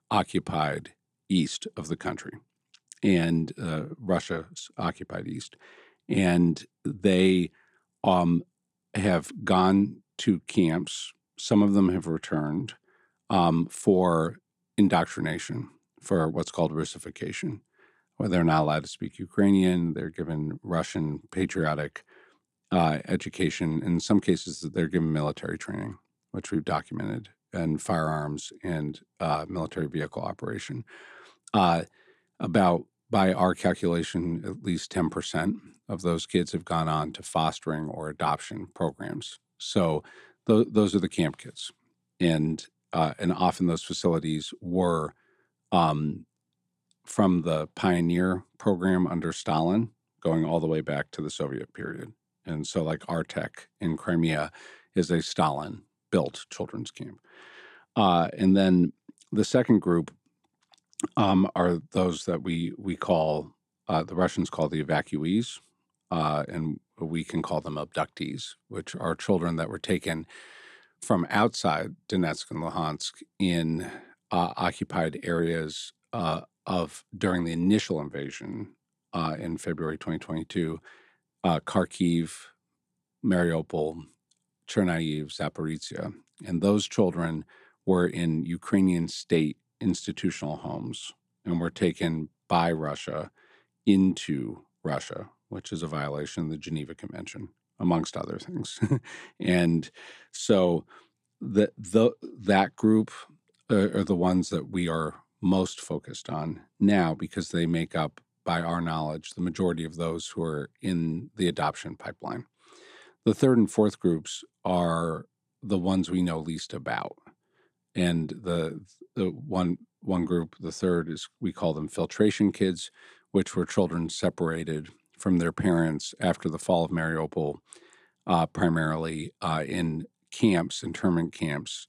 occupied east of the country and uh, russia's occupied east and they um, have gone to camps some of them have returned um, for indoctrination for what's called russification where they're not allowed to speak ukrainian they're given russian patriotic uh, education in some cases they're given military training which we've documented and firearms and uh, military vehicle operation. Uh, about by our calculation, at least ten percent of those kids have gone on to fostering or adoption programs. So th- those are the camp kids, and uh, and often those facilities were um, from the Pioneer program under Stalin, going all the way back to the Soviet period. And so, like Artek in Crimea, is a Stalin. Built children's camp, uh, and then the second group um, are those that we we call uh, the Russians call the evacuees, uh, and we can call them abductees, which are children that were taken from outside Donetsk and Luhansk in uh, occupied areas uh, of during the initial invasion uh, in February 2022, uh, Kharkiv, Mariupol. Chernaev, Zaporizhia. And those children were in Ukrainian state institutional homes and were taken by Russia into Russia, which is a violation of the Geneva Convention, amongst other things. and so the, the, that group are, are the ones that we are most focused on now because they make up, by our knowledge, the majority of those who are in the adoption pipeline. The third and fourth groups are the ones we know least about. And the, the one, one group, the third, is we call them filtration kids, which were children separated from their parents after the fall of Mariupol, uh, primarily uh, in camps, internment camps